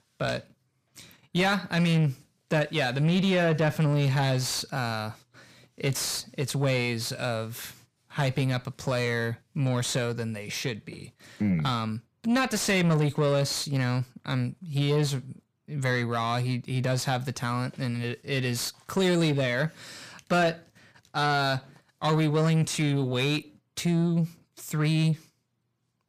but yeah i mean that yeah the media definitely has uh, its, its ways of hyping up a player more so than they should be mm. um, not to say malik willis you know um, he is very raw he, he does have the talent and it, it is clearly there but uh, are we willing to wait two three